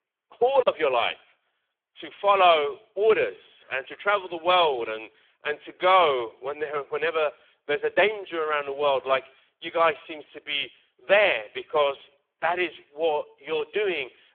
all of your life to follow orders and to travel the world and, and to go when whenever there's a danger around the world, like you guys seem to be there because that is what you're doing.